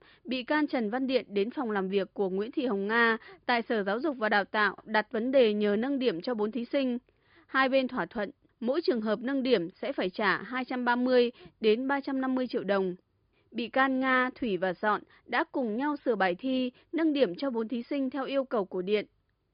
bị can Trần Văn Điện đến phòng làm việc của Nguyễn Thị Hồng Nga tại Sở Giáo dục và Đào tạo đặt vấn đề nhờ nâng điểm cho bốn thí sinh. Hai bên thỏa thuận mỗi trường hợp nâng điểm sẽ phải trả 230 đến 350 triệu đồng. Bị can Nga, Thủy và Dọn đã cùng nhau sửa bài thi, nâng điểm cho 4 thí sinh theo yêu cầu của Điện.